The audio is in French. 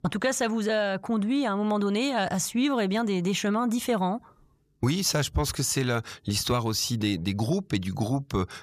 En tout cas, ça vous a conduit à un moment donné à suivre eh bien des, des chemins différents. Oui, ça, je pense que c'est la, l'histoire aussi des, des groupes et du groupe